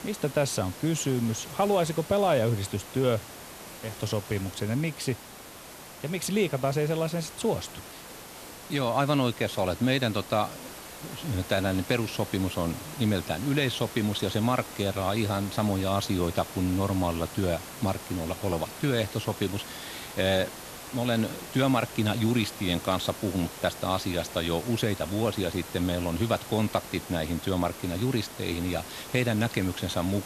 Mistä tässä on kysymys? Haluaisiko pelaajayhdistys työehtosopimuksen ja miksi? Ja miksi liikataan se ei sellaisen sitten suostu? Joo, aivan oikeassa olet. Meidän tota, tällainen perussopimus on nimeltään yleissopimus ja se markkeeraa ihan samoja asioita kuin normaalilla työmarkkinoilla oleva työehtosopimus. E- Mä olen työmarkkinajuristien kanssa puhunut tästä asiasta jo useita vuosia sitten. Meillä on hyvät kontaktit näihin työmarkkinajuristeihin ja heidän näkemyksensä